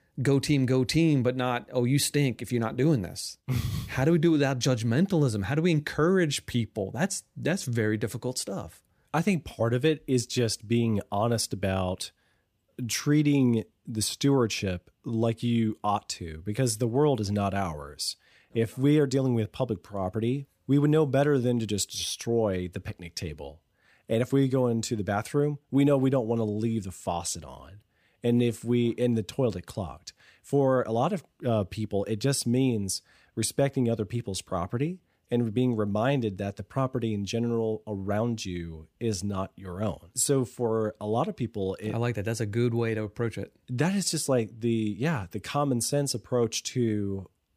Go team, go team, but not oh, you stink if you're not doing this. How do we do it without judgmentalism? How do we encourage people? That's, that's very difficult stuff. I think part of it is just being honest about treating the stewardship like you ought to, because the world is not ours. If we are dealing with public property, we would know better than to just destroy the picnic table. and if we go into the bathroom, we know we don't want to leave the faucet on and if we in the toilet clogged for a lot of uh, people it just means respecting other people's property and being reminded that the property in general around you is not your own so for a lot of people it, i like that that's a good way to approach it that is just like the yeah the common sense approach to